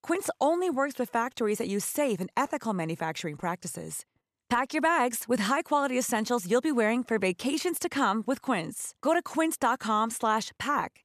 Quince only works with factories that use safe and ethical manufacturing practices. Pack your bags with high-quality essentials you'll be wearing for vacations to come with Quince. Go to quince.com/pack